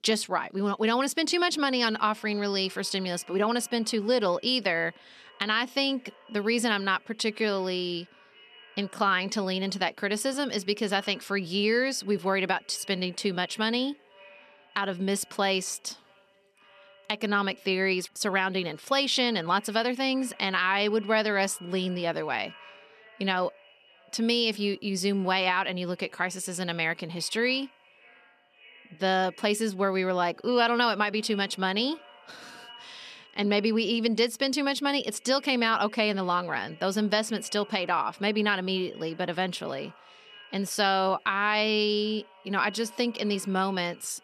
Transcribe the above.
just right. We, want, we don't want to spend too much money on offering relief or stimulus, but we don't want to spend too little either. And I think the reason I'm not particularly inclined to lean into that criticism is because i think for years we've worried about spending too much money out of misplaced economic theories surrounding inflation and lots of other things and i would rather us lean the other way. You know, to me if you you zoom way out and you look at crises in american history the places where we were like, "ooh, i don't know, it might be too much money." and maybe we even did spend too much money it still came out okay in the long run those investments still paid off maybe not immediately but eventually and so i you know i just think in these moments